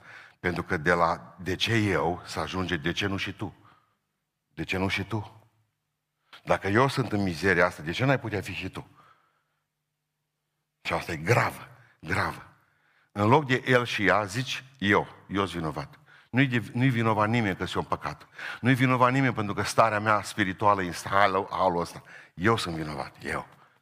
Pentru că de la de ce eu să ajunge de ce nu și tu? De ce nu și tu? Dacă eu sunt în mizeria asta, de ce n-ai putea fi și tu? Și asta e gravă, gravă. În loc de el și ea, zici eu, eu sunt vinovat. Nu-i, de, nu-i vinovat nimeni că sunt păcat. Nu-i vinovat nimeni pentru că starea mea spirituală este hală asta. Eu sunt vinovat. Eu.